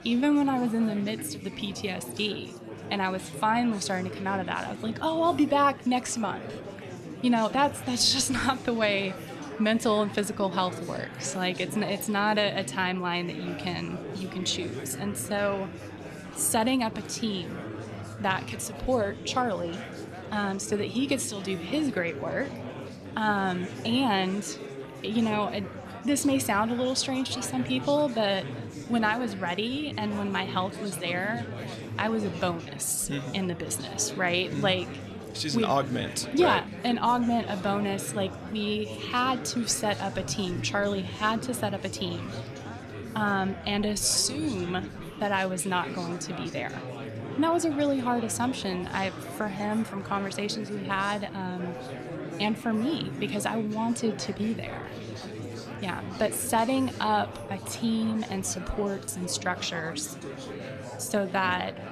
even when I was in the midst of the PTSD, and I was finally starting to come out of that. I was like, oh, I'll be back next month, you know? That's that's just not the way mental and physical health works. Like it's, it's not a, a timeline that you can, you can choose. And so setting up a team that could support Charlie, um, so that he could still do his great work. Um, and you know, a, this may sound a little strange to some people, but when I was ready and when my health was there, I was a bonus mm-hmm. in the business, right? Mm-hmm. Like, She's we, an augment. Yeah, right. an augment a bonus. Like we had to set up a team. Charlie had to set up a team um, and assume that I was not going to be there. And that was a really hard assumption. I for him from conversations we had, um, and for me, because I wanted to be there. Yeah, but setting up a team and supports and structures so that